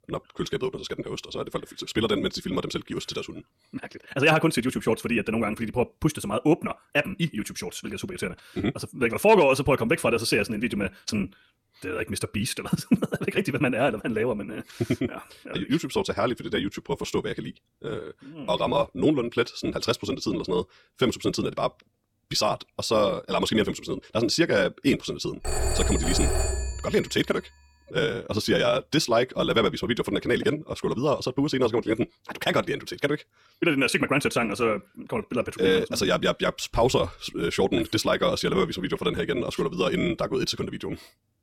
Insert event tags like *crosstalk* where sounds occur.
når køleskabet åbner, så skal den have ost. Og så er det folk, der spiller den, mens de filmer dem selv give ost til deres hunde mærkeligt. Altså, jeg har kun set YouTube Shorts, fordi at der nogle gange, fordi de prøver at pushe det så meget, åbner appen i YouTube Shorts, hvilket er super irriterende. Mm-hmm. Og så ved ikke, hvad der foregår, og så prøver jeg at komme væk fra det, og så ser jeg sådan en video med sådan, det er ikke Mr. Beast, eller sådan noget. Jeg ved ikke rigtigt, hvad man er, eller hvad man laver, men øh, ja, *laughs* YouTube Shorts er herligt, For det der YouTube prøver at forstå, hvad jeg kan lide. Øh, mm. Og rammer nogenlunde plet, sådan 50% af tiden, eller sådan noget. 25% af tiden er det bare bizart og så, eller måske mere end 5% af tiden. Der er sådan cirka 1% af tiden, så kommer de lige sådan, du kan godt lide du tæt kan du ikke? Øh, og så siger jeg dislike, og lad være med at vise mig video for den her kanal igen, og scroller videre, og så et par uger senere, og så kommer de lige nej, du kan godt lide en tæt kan du ikke? Spiller den der Sigma Grand sang og så kommer der billeder af Patrick øh, Altså, jeg, jeg, jeg pauser uh, shorten, disliker, og siger, lad være med at vise mig video for den her igen, og scroller videre, inden der er gået et sekund af videoen.